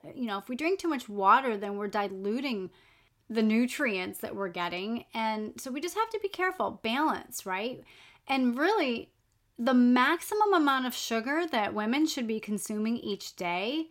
know, if we drink too much water, then we're diluting the nutrients that we're getting. And so we just have to be careful, balance, right? And really, the maximum amount of sugar that women should be consuming each day